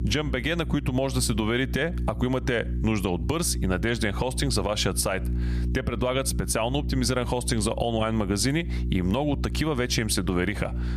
JumpBG, на които може да се доверите, ако имате нужда от бърз и надежден хостинг за вашият сайт. Те предлагат специално оптимизиран хостинг за онлайн магазини и много от такива вече им се довериха.